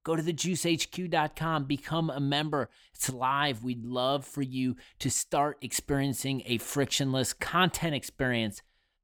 go to juicehq.com, become a member. It's live. We'd love for you to start experiencing a frictionless content experience.